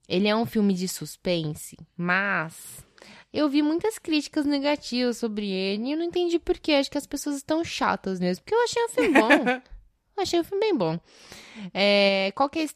Ele é um filme de suspense, mas eu vi muitas críticas negativas sobre ele e eu não entendi por quê. Acho que as pessoas estão chatas mesmo, porque eu achei o filme bom. eu achei o filme bem bom. É, qual que é a